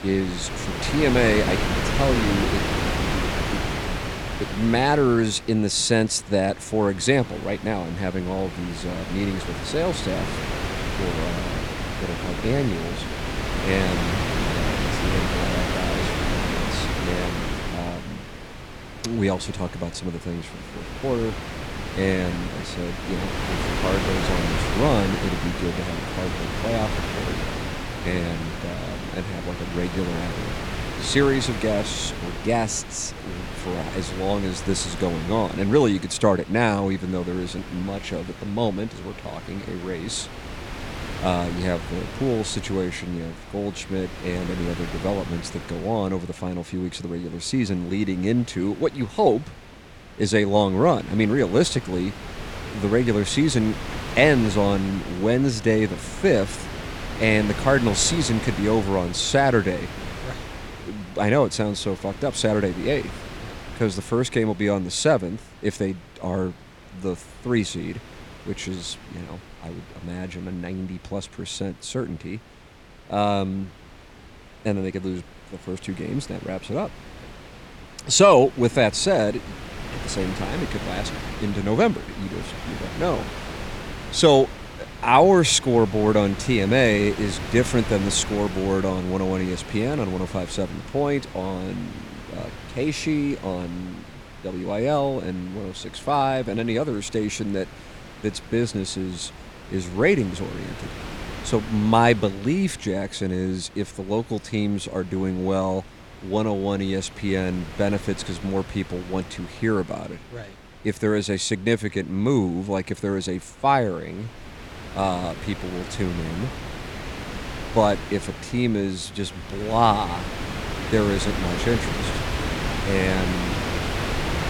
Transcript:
is for TMA, I can tell you it, it, it, it, it matters in the sense that, for example, right now I'm having all of these uh, meetings with the sales staff for uh, what are called annuals. And uh, that's the annual ad buys for clients. and um, we also talk about some of the things for the fourth quarter. And I said, you know, with the Cardinals on this run, it'd be good to have a cardinal playoff report and um, and have like a regular either series of guests or guests for as long as this is going on. And really, you could start it now, even though there isn't much of it at the moment, as we're talking a race. Uh, you have the pool situation, you have Goldschmidt and any other developments that go on over the final few weeks of the regular season leading into what you hope is a long run. I mean, realistically, the regular season ends on Wednesday the 5th and the Cardinals season could be over on Saturday. Right. I know it sounds so fucked up, Saturday the 8th, because yeah. the first game will be on the 7th if they are the three-seed. Which is you know I would imagine a ninety plus percent certainty um, and then they could lose the first two games, and that wraps it up, yep, so with that said, at the same time, it could last into november you just you don't know, so our scoreboard on t m a is different than the scoreboard on one oh one e s p n on one oh five seven the point on uh Keishi, on w i l and one oh six five and any other station that that's business is, is ratings oriented so my belief jackson is if the local teams are doing well 101 espn benefits because more people want to hear about it right if there is a significant move like if there is a firing uh, people will tune in but if a team is just blah there isn't much interest and